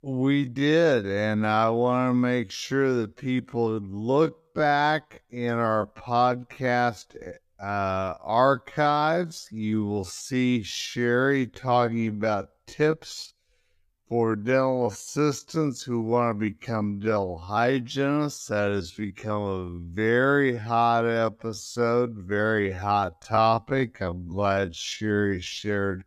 We did. And I want to make sure that people look back in our podcast uh, archives. You will see Sherry talking about tips for dental assistants who want to become dental hygienists. That has become a very hot episode, very hot topic. I'm glad Sherry shared